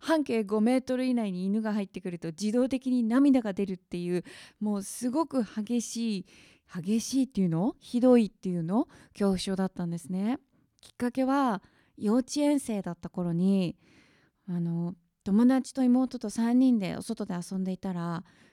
半径5メートル以内に犬が入ってくると自動的に涙が出るっていうもうすごく激しい激しいっていうのひどいっていうの恐怖症だったんですねきっかけは幼稚園生だった頃にあの友達と妹と3人でお外で遊んでいたら